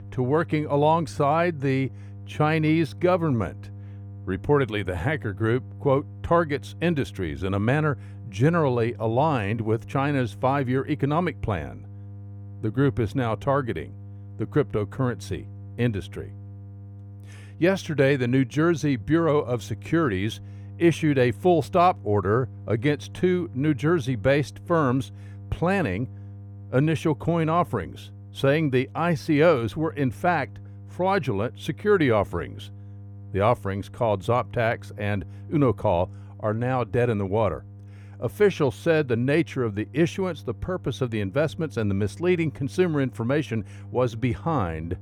to working alongside the Chinese government. Reportedly, the hacker group, quote, targets industries in a manner generally aligned with China's five year economic plan. The group is now targeting the cryptocurrency industry. Yesterday, the New Jersey Bureau of Securities issued a full stop order against two New Jersey-based firms planning initial coin offerings, saying the ICOs were in fact fraudulent security offerings. The offerings called Zoptax and Unocal are now dead in the water. Officials said the nature of the issuance, the purpose of the investments and the misleading consumer information was behind